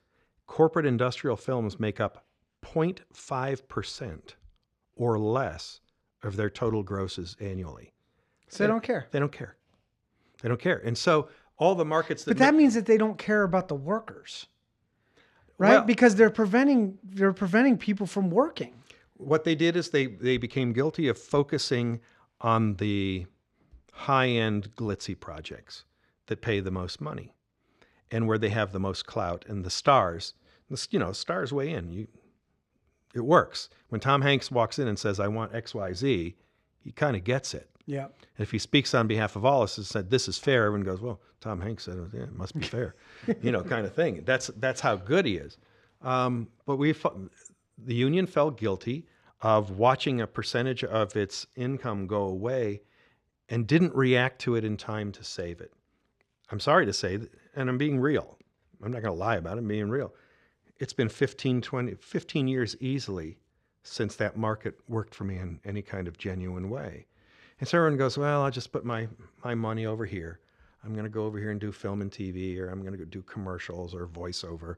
Corporate industrial films make up 0.5% or less of their total grosses annually. So they, they don't care. They don't care. They don't care. And so all the markets that. But that make, means that they don't care about the workers, right? Well, because they're preventing, they're preventing people from working. What they did is they, they became guilty of focusing on the high end glitzy projects that pay the most money. And where they have the most clout and the stars, you know, stars weigh in. You, It works. When Tom Hanks walks in and says, I want XYZ, he kind of gets it. Yeah. And if he speaks on behalf of all of us and said, this is fair, everyone goes, well, Tom Hanks said, yeah, it must be fair, you know, kind of thing. That's that's how good he is. Um, but we, the union felt guilty of watching a percentage of its income go away and didn't react to it in time to save it. I'm sorry to say that. And I'm being real. I'm not going to lie about it. i being real. It's been 15, 20, 15 years easily since that market worked for me in any kind of genuine way. And so everyone goes, Well, I'll just put my, my money over here. I'm going to go over here and do film and TV, or I'm going to go do commercials or voiceover,